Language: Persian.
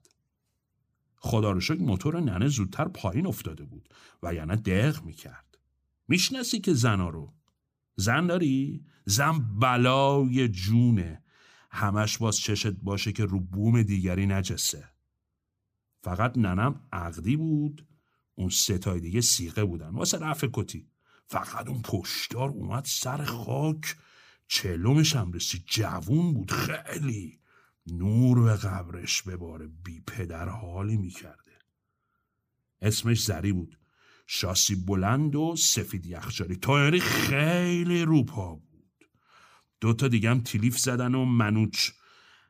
خدا موتور ننه زودتر پایین افتاده بود و یعنی دق میکرد. میشناسی که زنا رو؟ زن داری؟ زن بلای جونه. همش باز چشت باشه که رو بوم دیگری نجسه. فقط ننم عقدی بود اون ستای دیگه سیقه بودن واسه رفع کتی فقط اون پشتار اومد سر خاک چلومش هم رسید جوون بود خیلی نور و قبرش به بار بی پدر حالی میکرده اسمش زری بود شاسی بلند و سفید یخچاری تایری خیلی روپا بود دوتا دیگه هم تیلیف زدن و منوچ